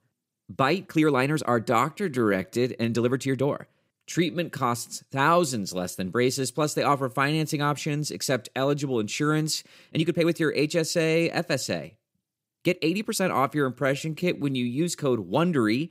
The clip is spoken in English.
Bite clear liners are doctor directed and delivered to your door. Treatment costs thousands less than braces, plus, they offer financing options, accept eligible insurance, and you could pay with your HSA, FSA. Get 80% off your impression kit when you use code WONDERY